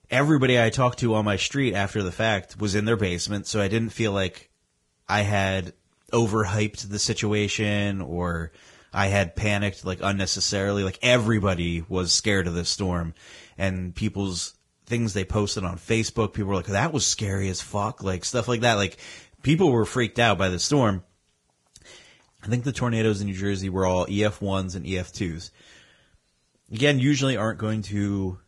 everybody i talked to on my street after the fact was in their basement so i didn't feel like i had overhyped the situation or i had panicked like unnecessarily like everybody was scared of this storm and people's things they posted on Facebook, people were like, oh, that was scary as fuck. Like, stuff like that. Like, people were freaked out by the storm. I think the tornadoes in New Jersey were all EF1s and EF2s. Again, usually aren't going to